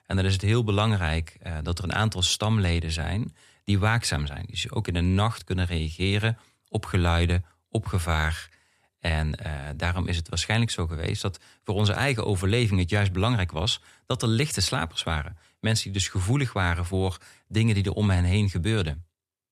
En dan is het heel belangrijk uh, dat er een aantal stamleden zijn... die waakzaam zijn, dus die ook in de nacht kunnen reageren... Opgeluiden, op gevaar. En uh, daarom is het waarschijnlijk zo geweest dat voor onze eigen overleving het juist belangrijk was dat er lichte slapers waren. Mensen die dus gevoelig waren voor dingen die er om hen heen gebeurden.